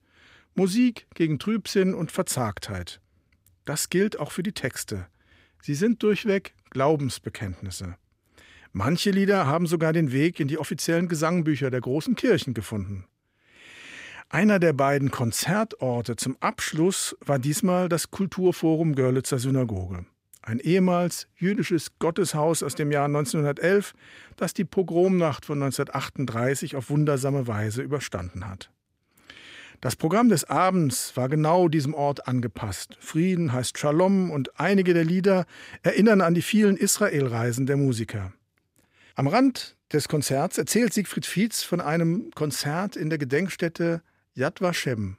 Musik gegen Trübsinn und Verzagtheit. Das gilt auch für die Texte. Sie sind durchweg Glaubensbekenntnisse. Manche Lieder haben sogar den Weg in die offiziellen Gesangbücher der großen Kirchen gefunden. Einer der beiden Konzertorte zum Abschluss war diesmal das Kulturforum Görlitzer Synagoge, ein ehemals jüdisches Gotteshaus aus dem Jahr 1911, das die Pogromnacht von 1938 auf wundersame Weise überstanden hat. Das Programm des Abends war genau diesem Ort angepasst. Frieden heißt Shalom und einige der Lieder erinnern an die vielen Israelreisen der Musiker. Am Rand des Konzerts erzählt Siegfried Fietz von einem Konzert in der Gedenkstätte Yad Vashem,